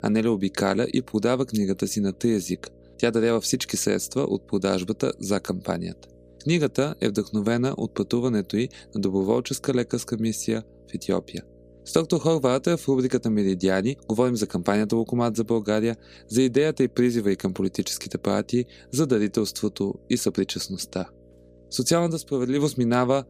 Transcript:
Анелия обикаля и продава книгата си на три език. Тя дарява всички средства от продажбата за кампанията. Книгата е вдъхновена от пътуването й на доброволческа лекарска мисия в Етиопия. Стокто хорвата в рубриката Меридиани, говорим за кампанията Локомат за България, за идеята и призива и към политическите партии, за дарителството и съпричастността. Социалната справедливост минава